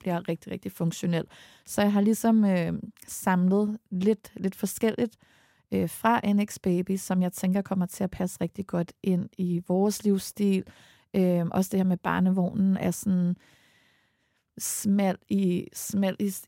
rigtig, rigtig funktionel. Så jeg har ligesom øh, samlet lidt lidt forskelligt øh, fra Annex Baby, som jeg tænker kommer til at passe rigtig godt ind i vores livsstil. Øh, også det her med barnevognen er sådan smalt i, smalt i,